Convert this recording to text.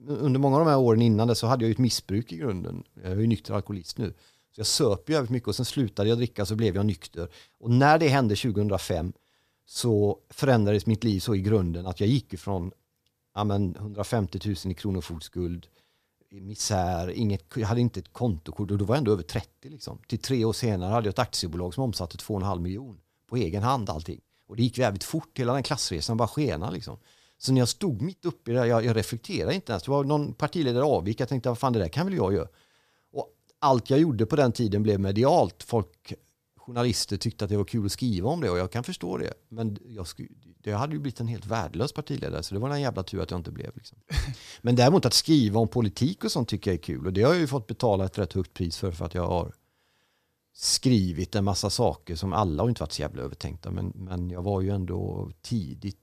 under många av de här åren innan det så hade jag ju ett missbruk i grunden. Jag är ju nykter alkoholist nu. Så jag söp jävligt mycket och sen slutade jag dricka så blev jag nykter. Och när det hände 2005 så förändrades mitt liv så i grunden att jag gick ifrån amen, 150 000 i kronofogdeskuld, misär, inget, jag hade inte ett kontokort och då var jag ändå över 30. Liksom. Till tre år senare hade jag ett aktiebolag som omsatte 2,5 miljoner på egen hand. allting. Och det gick väldigt fort, hela den klassresan var skena. Liksom. Så när jag stod mitt uppe i det jag reflekterade inte ens. Det var någon partiledare som avgick, jag tänkte Vad fan det där kan väl jag göra. Och allt jag gjorde på den tiden blev medialt, Folk, journalister tyckte att det var kul att skriva om det och jag kan förstå det. Men det hade ju blivit en helt värdelös partiledare så det var en jävla tur att jag inte blev. Liksom. Men det däremot att skriva om politik och sånt tycker jag är kul och det har jag ju fått betala ett rätt högt pris för, för att jag har skrivit en massa saker som alla har inte varit så jävla övertänkta men, men jag var ju ändå tidigt